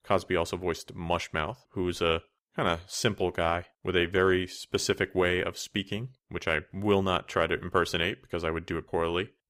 Cosby also voiced Mushmouth, who's a kind of simple guy with a very specific way of speaking, which I will not try to impersonate because I would do it poorly.